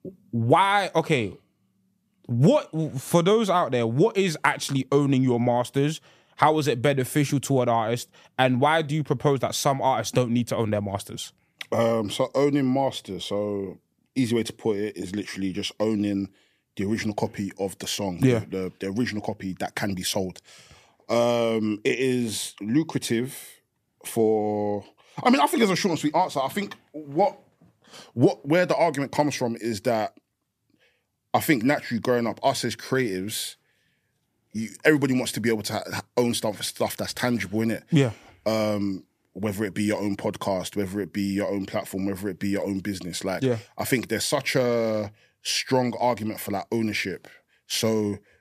Why? Okay. What for those out there, what is actually owning your masters? How is it beneficial to an artist? And why do you propose that some artists don't need to own their masters? Um, so owning masters, so easy way to put it is literally just owning the original copy of the song. Yeah, the, the original copy that can be sold. Um, it is lucrative for I mean, I think there's a short and sweet answer. I think what what where the argument comes from is that. I think naturally growing up, us as creatives, you, everybody wants to be able to own stuff for stuff that's tangible, in it. Yeah. Um, whether it be your own podcast, whether it be your own platform, whether it be your own business, like yeah. I think there's such a strong argument for that ownership. So